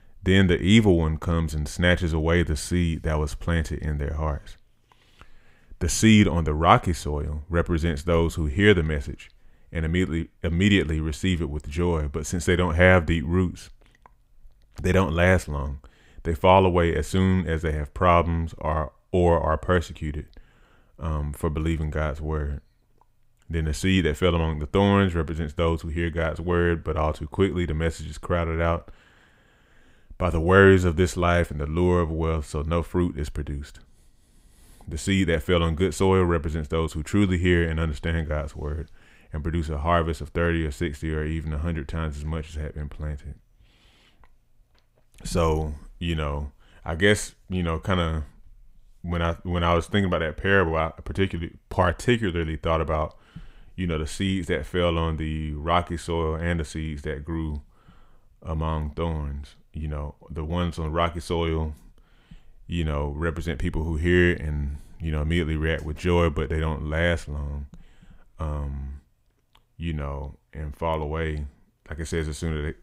Then the evil one comes and snatches away the seed that was planted in their hearts. The seed on the rocky soil represents those who hear the message and immediately immediately receive it with joy, but since they don't have deep roots, they don't last long. They fall away as soon as they have problems or, or are persecuted um, for believing God's word. Then the seed that fell among the thorns represents those who hear God's word, but all too quickly the message is crowded out are the worries of this life and the lure of wealth so no fruit is produced the seed that fell on good soil represents those who truly hear and understand god's word and produce a harvest of 30 or 60 or even 100 times as much as had been planted so you know i guess you know kind of when i when i was thinking about that parable i particularly particularly thought about you know the seeds that fell on the rocky soil and the seeds that grew among thorns you know, the ones on rocky soil, you know, represent people who hear it and, you know, immediately react with joy, but they don't last long. Um, you know, and fall away. Like it says as soon as they